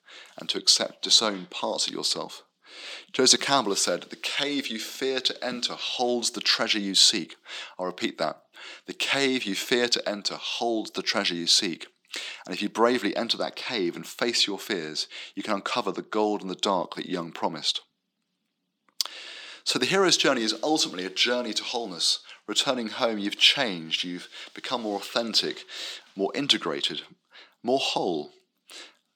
and to accept disown parts of yourself. Joseph Campbell has said the cave you fear to enter holds the treasure you seek. I'll repeat that the cave you fear to enter holds the treasure you seek. And if you bravely enter that cave and face your fears, you can uncover the gold and the dark that Young promised. So, the hero's journey is ultimately a journey to wholeness. Returning home, you've changed, you've become more authentic, more integrated, more whole.